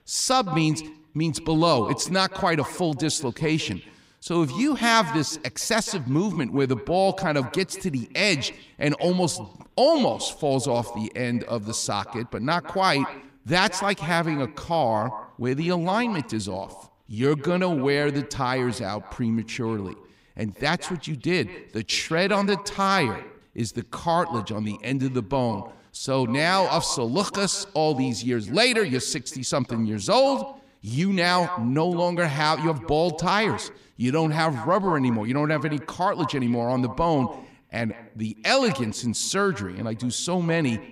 sub means means below it's not quite a full dislocation so if you have this excessive movement where the ball kind of gets to the edge and almost almost falls off the end of the socket but not quite that's like having a car where the alignment is off. you're gonna wear the tires out prematurely and that's what you did the tread on the tire is the cartilage on the end of the bone so now of seleucus all these years later you're sixty something years old you now no longer have you have bald tires you don't have rubber anymore you don't have any cartilage anymore on the bone and the elegance in surgery and i do so many